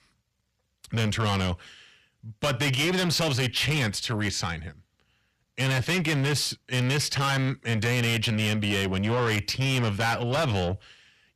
than Toronto. But they gave themselves a chance to re sign him. And I think in this in this time and day and age in the NBA, when you're a team of that level,